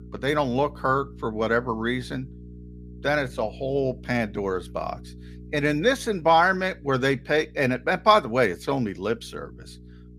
but they don't look hurt for whatever reason, then it's a whole Pandora's box. And in this environment where they pay—and and by the way, it's only lip